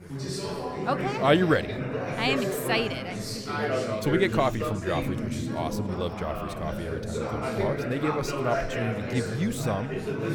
Okay. Are you ready? I am excited. I'm super ready. So, we get coffee from Joffrey's, which is awesome. We love Joffrey's coffee every time we go to the parks. And they gave us an opportunity to give you some